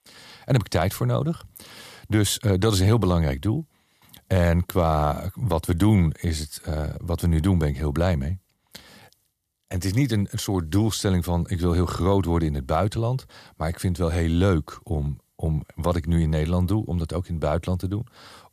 en heb ik tijd voor nodig, dus uh, dat is een heel belangrijk doel. En qua wat we doen, is het uh, wat we nu doen, ben ik heel blij mee. En het is niet een, een soort doelstelling van: ik wil heel groot worden in het buitenland. Maar ik vind het wel heel leuk om, om wat ik nu in Nederland doe, om dat ook in het buitenland te doen.